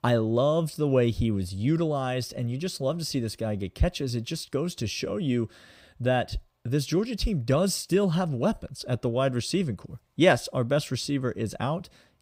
i loved the way he was utilized and you just love to see this guy get catches it just goes to show you that this georgia team does still have weapons at the wide receiving core yes our best receiver is out